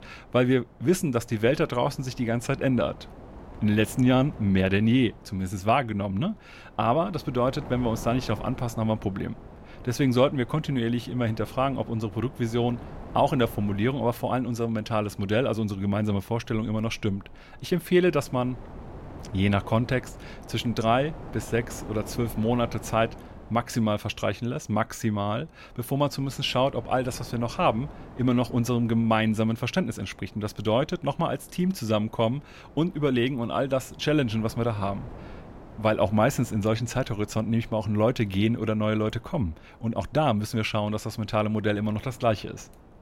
weil wir wissen, dass die Welt da draußen sich die ganze Zeit ändert. In den letzten Jahren mehr denn je, zumindest wahrgenommen. Ne? Aber das bedeutet, wenn wir uns da nicht darauf anpassen, haben wir ein Problem. Deswegen sollten wir kontinuierlich immer hinterfragen, ob unsere Produktvision auch in der Formulierung, aber vor allem unser mentales Modell, also unsere gemeinsame Vorstellung immer noch stimmt. Ich empfehle, dass man je nach Kontext zwischen drei bis sechs oder zwölf Monate Zeit maximal verstreichen lässt, maximal, bevor man zumindest schaut, ob all das, was wir noch haben, immer noch unserem gemeinsamen Verständnis entspricht. Und das bedeutet, nochmal als Team zusammenkommen und überlegen und all das Challengen, was wir da haben. Weil auch meistens in solchen Zeithorizonten nämlich mal auch in Leute gehen oder neue Leute kommen. Und auch da müssen wir schauen, dass das mentale Modell immer noch das gleiche ist.